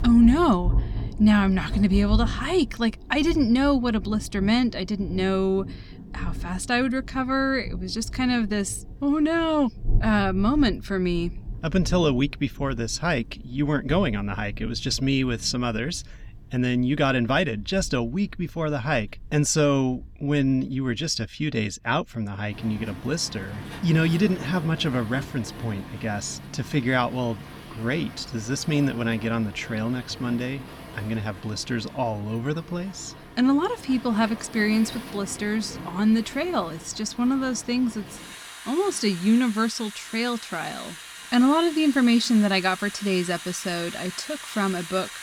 oh no, now I'm not going to be able to hike. Like, I didn't know what a blister meant, I didn't know how fast I would recover. It was just kind of this. Oh no, a uh, moment for me. Up until a week before this hike, you weren't going on the hike. It was just me with some others. And then you got invited just a week before the hike. And so when you were just a few days out from the hike and you get a blister, you know, you didn't have much of a reference point, I guess, to figure out well, great, does this mean that when I get on the trail next Monday? I'm going to have blisters all over the place. And a lot of people have experience with blisters on the trail. It's just one of those things that's almost a universal trail trial. And a lot of the information that I got for today's episode I took from a book